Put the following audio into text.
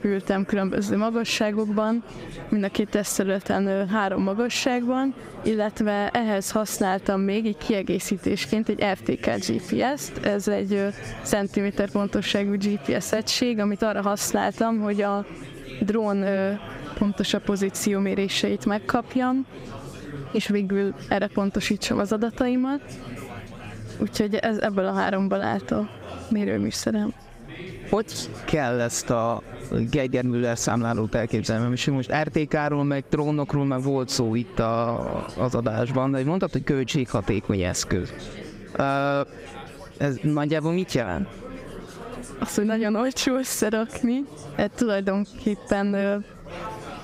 különböző magasságokban, mind a két tesztterületen ö, három magasságban, illetve ehhez használtam még egy kiegészítésként egy RTK GPS-t, ez egy centiméter GPS egység, amit arra használtam, hogy a drón pontosabb pozíció méréseit megkapjam, és végül erre pontosítsam az adataimat. Úgyhogy ez ebből a háromban állt a mérőműszerem. Hogy kell ezt a Geiger Müller számlálót és most RTK-ról, meg trónokról már volt szó itt a, az adásban, hogy mondtad, hogy költséghatékony eszköz. Ö, ez nagyjából mit jelent? Azt, hogy nagyon olcsó összerakni, ez tulajdonképpen